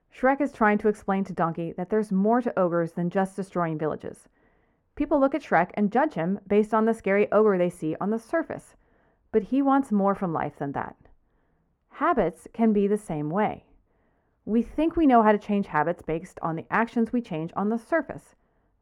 Shrek is trying to explain to Donkey that there's more to ogres than just destroying villages. People look at Shrek and judge him based on the scary ogre they see on the surface, but he wants more from life than that. Habits can be the same way. We think we know how to change habits based on the actions we change on the surface,